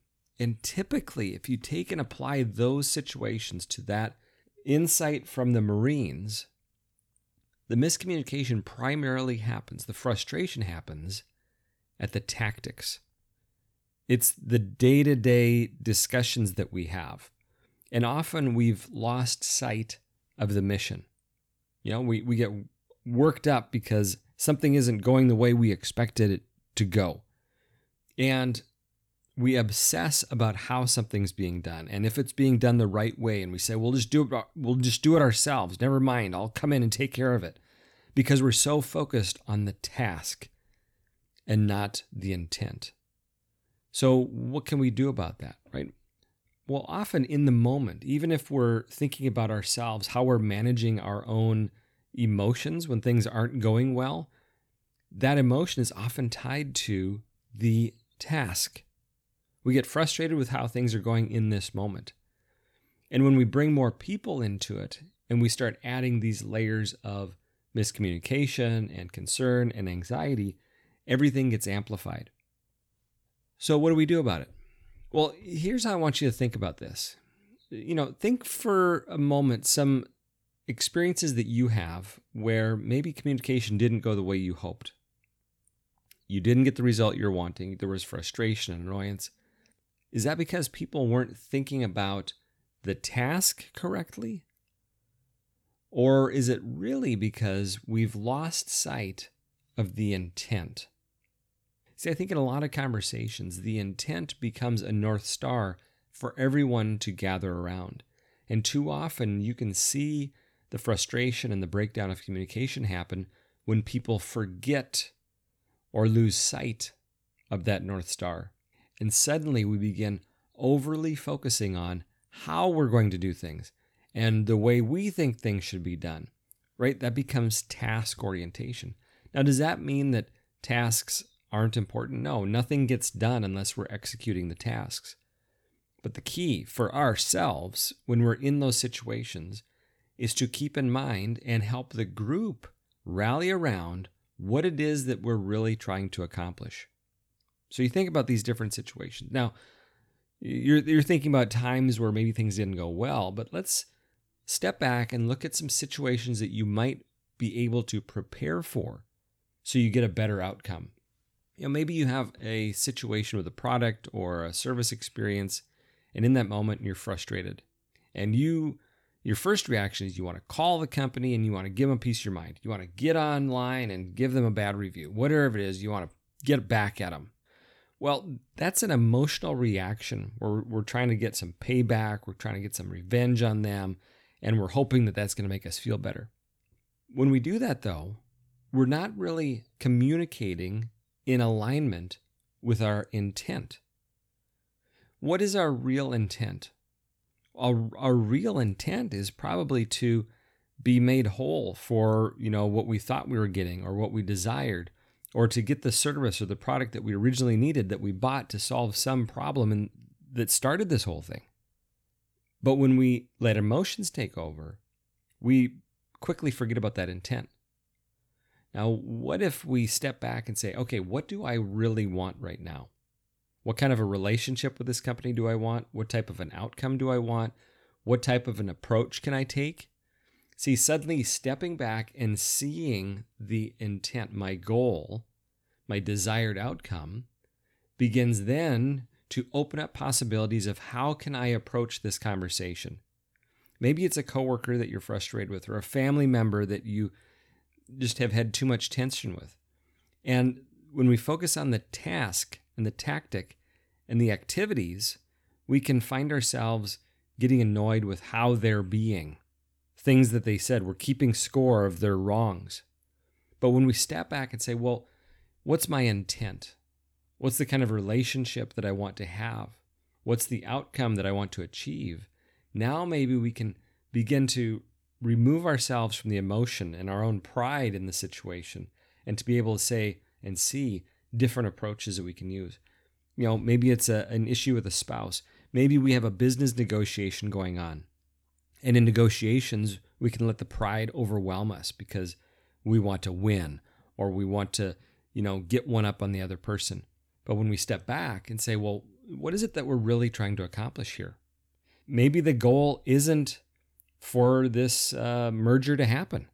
And typically, if you take and apply those situations to that insight from the Marines, the miscommunication primarily happens, the frustration happens at the tactics. It's the day to day discussions that we have. And often we've lost sight of the mission. You know, we, we get. Worked up because something isn't going the way we expected it to go. And we obsess about how something's being done. And if it's being done the right way, and we say, we'll just do it, we'll just do it ourselves. Never mind. I'll come in and take care of it because we're so focused on the task and not the intent. So, what can we do about that? Right. Well, often in the moment, even if we're thinking about ourselves, how we're managing our own. Emotions when things aren't going well, that emotion is often tied to the task. We get frustrated with how things are going in this moment. And when we bring more people into it and we start adding these layers of miscommunication and concern and anxiety, everything gets amplified. So, what do we do about it? Well, here's how I want you to think about this you know, think for a moment, some Experiences that you have where maybe communication didn't go the way you hoped, you didn't get the result you're wanting, there was frustration and annoyance. Is that because people weren't thinking about the task correctly? Or is it really because we've lost sight of the intent? See, I think in a lot of conversations, the intent becomes a North Star for everyone to gather around. And too often you can see. The frustration and the breakdown of communication happen when people forget or lose sight of that North Star. And suddenly we begin overly focusing on how we're going to do things and the way we think things should be done, right? That becomes task orientation. Now, does that mean that tasks aren't important? No, nothing gets done unless we're executing the tasks. But the key for ourselves when we're in those situations is to keep in mind and help the group rally around what it is that we're really trying to accomplish. So you think about these different situations. Now, you're, you're thinking about times where maybe things didn't go well, but let's step back and look at some situations that you might be able to prepare for so you get a better outcome. You know, maybe you have a situation with a product or a service experience, and in that moment you're frustrated and you, your first reaction is you want to call the company and you want to give them a piece of your mind. You want to get online and give them a bad review, whatever it is, you want to get back at them. Well, that's an emotional reaction where we're trying to get some payback, we're trying to get some revenge on them, and we're hoping that that's going to make us feel better. When we do that, though, we're not really communicating in alignment with our intent. What is our real intent? Our real intent is probably to be made whole for you know what we thought we were getting or what we desired, or to get the service or the product that we originally needed that we bought to solve some problem and that started this whole thing. But when we let emotions take over, we quickly forget about that intent. Now, what if we step back and say, okay, what do I really want right now? What kind of a relationship with this company do I want? What type of an outcome do I want? What type of an approach can I take? See, suddenly stepping back and seeing the intent, my goal, my desired outcome, begins then to open up possibilities of how can I approach this conversation? Maybe it's a coworker that you're frustrated with or a family member that you just have had too much tension with. And when we focus on the task and the tactic and the activities, we can find ourselves getting annoyed with how they're being, things that they said were keeping score of their wrongs. But when we step back and say, well, what's my intent? What's the kind of relationship that I want to have? What's the outcome that I want to achieve? Now maybe we can begin to remove ourselves from the emotion and our own pride in the situation and to be able to say, and see different approaches that we can use. You know, maybe it's a, an issue with a spouse. Maybe we have a business negotiation going on. And in negotiations, we can let the pride overwhelm us because we want to win or we want to, you know, get one up on the other person. But when we step back and say, well, what is it that we're really trying to accomplish here? Maybe the goal isn't for this uh, merger to happen.